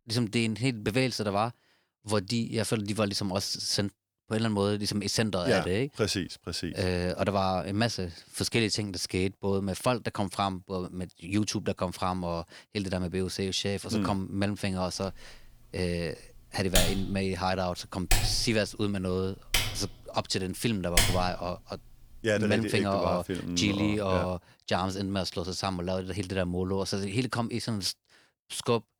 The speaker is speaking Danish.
Ligesom det er en helt bevægelse, der var, hvor de, jeg føler, de var ligesom også sendt på en eller anden måde ligesom i centeret ja, af det, ikke? Ja, præcis, præcis. Æ, og der var en masse forskellige ting, der skete, både med folk, der kom frem, med YouTube, der kom frem, og hele det der med BOC og Chef, og mm. så kom Mellemfinger, og så øh, havde de været med i Hideout, så kom Sivast ud med noget, og så op til den film, der var på vej, og, og ja, Mellemfinger det, det og filmen, Gilly og, ja. og James endte med at slå sig sammen og lavede hele det der molo, og så det hele kom i sådan skub,